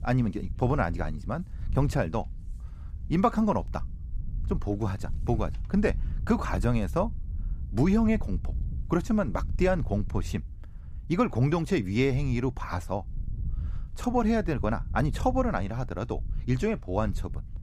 아니면 법원은 아직 아니지만 경찰도 임박한 건 없다. 좀 보고하자, 보고하자. 근데 그 과정에서 무형의 공포, 그렇지만 막대한 공포심 이걸 공동체 위의 행위로 봐서 처벌해야 되거나 아니 처벌은 아니라 하더라도 일종의 보안 처분,